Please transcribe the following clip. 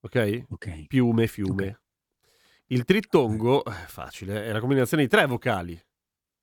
ok? okay. Piume fiume, okay. il trittongo. Okay. È facile, è la combinazione di tre vocali.